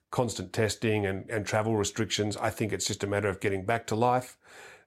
constant testing and, and travel restrictions. I think it's just a matter of getting back to life,